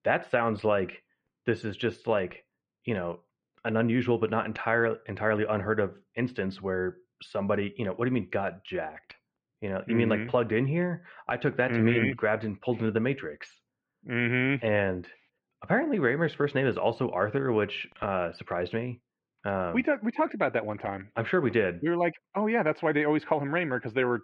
that sounds like this is just like you know an unusual but not entirely entirely unheard of instance where somebody you know what do you mean got jacked you know, you mm-hmm. mean like plugged in here? I took that mm-hmm. to mean grabbed and pulled into the matrix, mm-hmm. and apparently Raymer's first name is also Arthur, which uh, surprised me. Um, we talk, we talked about that one time. I am sure we did. We were like, oh yeah, that's why they always call him Raymer because there were